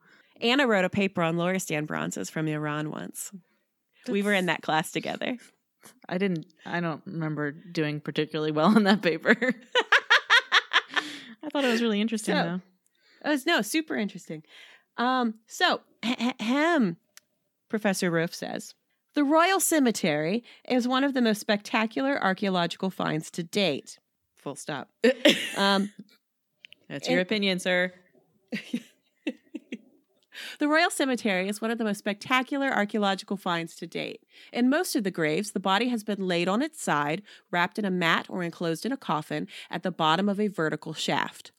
anna wrote a paper on luristan bronzes from iran once that's... we were in that class together i didn't i don't remember doing particularly well on that paper i thought it was really interesting so, though it was, no super interesting um, so professor roof says the royal cemetery is one of the most spectacular archaeological finds to date full stop um, that's and- your opinion sir the royal cemetery is one of the most spectacular archaeological finds to date in most of the graves the body has been laid on its side wrapped in a mat or enclosed in a coffin at the bottom of a vertical shaft